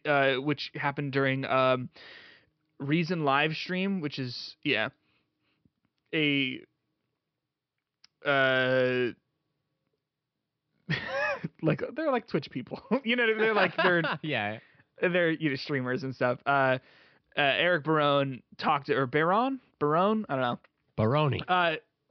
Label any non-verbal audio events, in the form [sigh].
uh, which happened during um, reason live stream which is yeah a uh [laughs] like they're like twitch people [laughs] you know they're like they're [laughs] yeah they're you know streamers and stuff uh uh eric barone talked to, or baron barone i don't know baroni